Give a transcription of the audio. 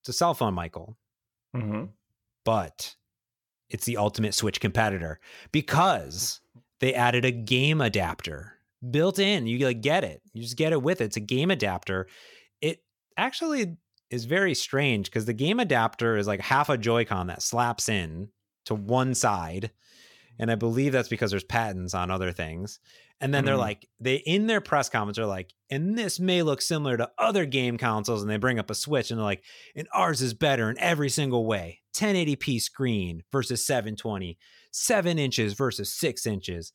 It's a cell phone, Michael, mm-hmm. but it's the ultimate Switch competitor because they added a game adapter built in. You get it, you just get it with it. It's a game adapter. It actually is very strange because the game adapter is like half a Joy Con that slaps in to one side. And I believe that's because there's patents on other things, and then mm-hmm. they're like they in their press comments are like, and this may look similar to other game consoles, and they bring up a Switch, and they're like, and ours is better in every single way: 1080p screen versus 720, seven inches versus six inches,